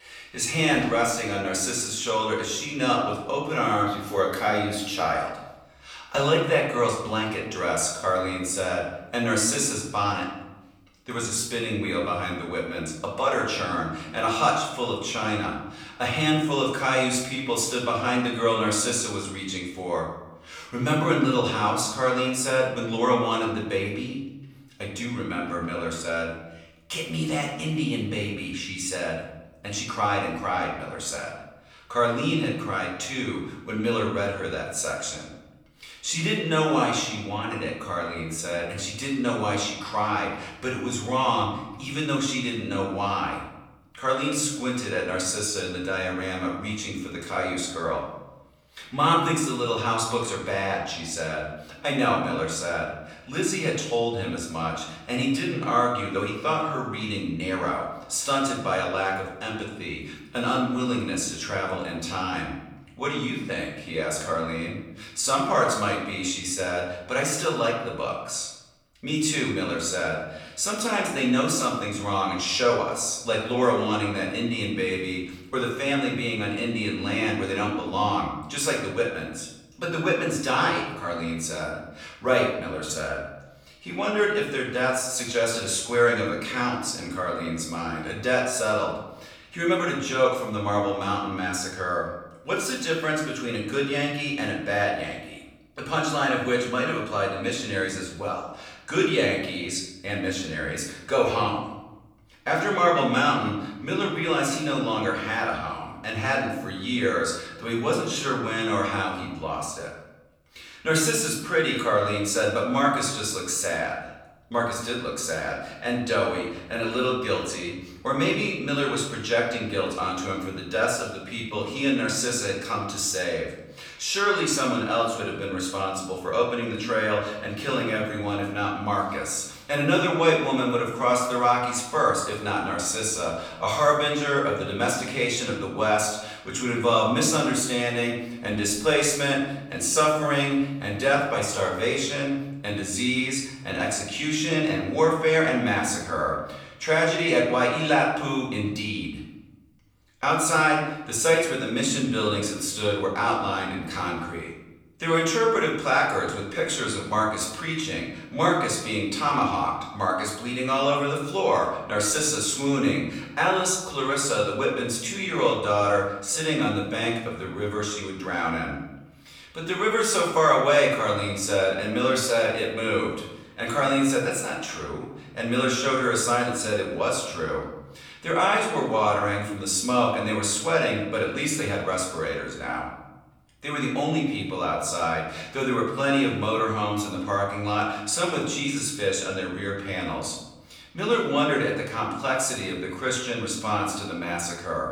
his hand resting on Narcissa's shoulder as she knelt with open arms before a Cayuse child. I like that girl's blanket dress, Carline said, and Narcissa's bonnet. There was a spinning wheel behind the Whitman's, a butter churn, and a hutch full of china. A handful of Cayuse people stood behind the girl Narcissa was reaching for. Remember in Little House, Carline said, when Laura wanted the baby? I do remember, Miller said. Get me that Indian baby, she said. And she cried and cried, Miller said. Carline had cried, too, when Miller read her that section. She didn't know why she wanted it, Carline said, and she didn't know why she cried, but it was wrong, even though she didn't know why. Carline squinted at Narcissa in the diorama, reaching for the cayuse girl mom thinks the little house books are bad she said i know miller said lizzie had told him as much and he didn't argue though he thought her reading narrow stunted by a lack of empathy an unwillingness to travel in time what do you think he asked carline some parts might be she said but i still like the books me too, Miller said. Sometimes they know something's wrong and show us, like Laura wanting that Indian baby, or the family being on Indian land where they don't belong, just like the Whitmans. But the Whitmans died, Carlene said. Right, Miller said. He wondered if their deaths suggested a squaring of accounts in Carlene's mind, a debt settled. He remembered a joke from the Marble Mountain massacre. What's the difference between a good Yankee and a bad Yankee? The punchline of which might have applied to missionaries as well. Good Yankees and missionaries go home. After Marble Mountain, Miller realized he no longer had a home and hadn't for years, though he wasn't sure when or how he'd lost it. Narcissa's pretty, Carlene said, but Marcus just looks sad. Marcus did look sad and doughy and a little guilty. Or maybe Miller was projecting guilt onto him for the deaths of the people he and Narcissa had come to save. Surely someone else would have been responsible for opening the trail and killing everyone, if not Marcus. And another white woman would have crossed the Rockies first, if not Narcissa, a harbinger of the domestication of the West, which would involve misunderstanding and displacement and suffering, and death by starvation, and disease, and execution, and warfare, and massacre. Tragedy at Wai Lapu indeed. Outside, the sites where the mission buildings had stood were outlined in concrete. There were interpretive placards with pictures of Marcus preaching, Marcus being tomahawked, Marcus bleeding all over the floor, Narcissa swooning, Alice Clarissa, the Whitman's two-year-old daughter, sitting on the bank of the river she would drown in. But the river's so far away, Carlene said, and Miller said it moved. And Carlene said, That's not true. And Miller showed her a sign that said it was true. Their eyes were watering from the smoke and they were sweating, but at least they had respirators now. They were the only people outside, though there were plenty of motor homes in the parking lot, some with Jesus fish on their rear panels. Miller wondered at the complexity of the Christian response to the massacre.